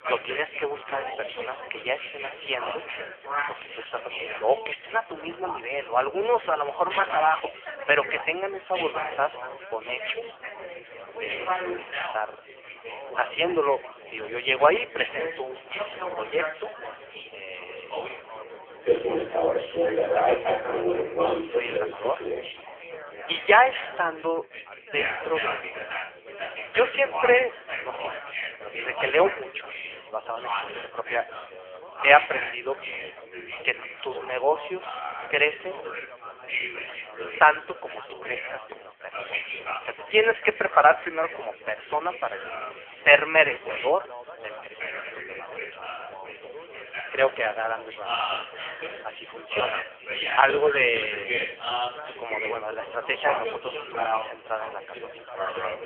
Lo tienes que Buscar en personas que ya estén haciendo Lo que tú estás haciendo O que estén a tu mismo nivel, o algunos A lo mejor más abajo, pero que tengan Esa voluntad con hechos De, de estar Haciéndolo, digo, yo llego Ahí presento un, un proyecto eh, eh, pues resulta que, que soy el ganador. Y ya estando dentro de. Yo siempre. Bueno, no siempre, pero desde que leo mucho y basado en experiencia propia. He aprendido que tus negocios crecen. Tanto como tú crezcas como persona. O sea, te tienes que preparar primero como persona. Para es, ser merecedor del crecimiento que va a venir. ¿no? Creo que a grandes rasgos. A así funciona, algo de como de bueno, de la estrategia de nosotros estuvo muy centrada en la capacitación